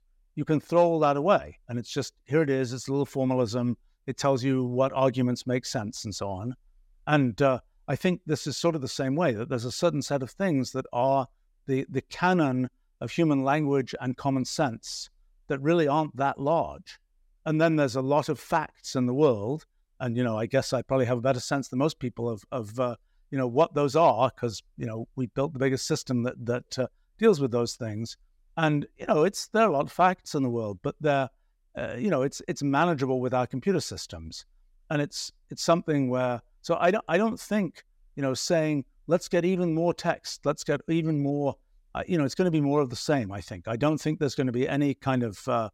you can throw all that away and it's just here it is, it's a little formalism. It tells you what arguments make sense and so on. And uh, I think this is sort of the same way that there's a certain set of things that are the, the canon of human language and common sense that really aren't that large. And then there's a lot of facts in the world, and you know, I guess I probably have a better sense than most people of, of uh, you know what those are because you know we built the biggest system that, that uh, deals with those things. And you know, it's, there are a lot of facts in the world, but they uh, you know, it's it's manageable with our computer systems, and it's it's something where. So I don't I don't think you know, saying let's get even more text, let's get even more, uh, you know, it's going to be more of the same. I think I don't think there's going to be any kind of, uh, uh,